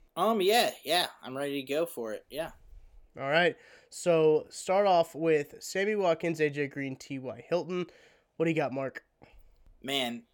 Um yeah yeah I'm ready to go for it yeah. All right, so start off with Sammy Watkins, AJ Green, T.Y. Hilton. What do you got, Mark? Man,